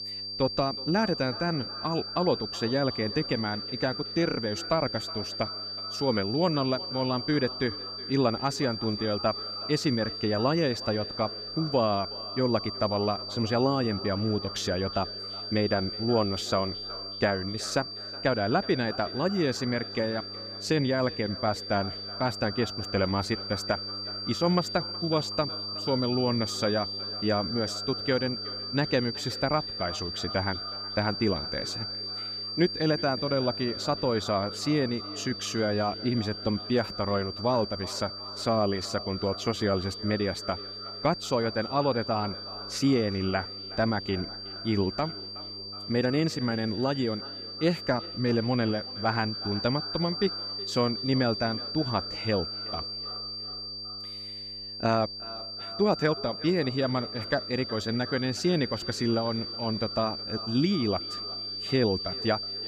Tota, lähdetään tämän al- aloituksen jälkeen tekemään ikään kuin terveystarkastusta. Suomen luonnolle. Me ollaan pyydetty illan asiantuntijoilta esimerkkejä lajeista, jotka kuvaa jollakin tavalla semmoisia laajempia muutoksia, joita meidän luonnossa on käynnissä. Käydään läpi näitä lajiesimerkkejä ja sen jälkeen päästään, päästään keskustelemaan sitten tästä isommasta kuvasta Suomen luonnossa ja, ja myös tutkijoiden näkemyksistä ratkaisuiksi tähän, tähän tilanteeseen. Nyt eletään todellakin satoisaa sieni syksyä ja ihmiset on piehtaroinut valtavissa saalissa, kun tuolta sosiaalisesta mediasta katsoo. Joten aloitetaan sienillä tämäkin ilta. Meidän ensimmäinen laji on ehkä meille monelle vähän tuntemattomampi. Se on nimeltään tuhat heltta. Ää, tuhat heltta on pieni hieman ehkä erikoisen näköinen sieni, koska sillä on, on tota liilat heltat. Ja